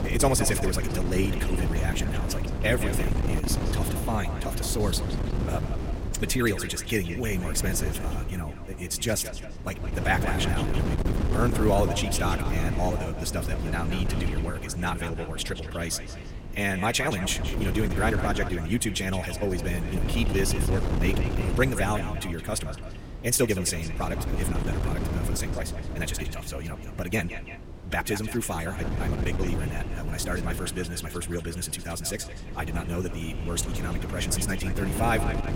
it's almost as if there was like a delayed covid reaction now it's like everything is tough to find tough to source um materials are just getting way more expensive uh you know it's just like the backlash now you know we've we've burned through all of the cheap stock and all of the the stuff that you now need to do your work is not available or it's triple the price and my challenge you know doing the grinder project doing the youtube channel has always been you know keep this affordable make you know bring the value to your customer and still give them the same product if not a better product uh, for the same price and that's just getting tough so you know but again baptism through fire i i'm a big believer in that uh, when i started my first business my first real business in 2006 i did not know that the worst economic depression since 1935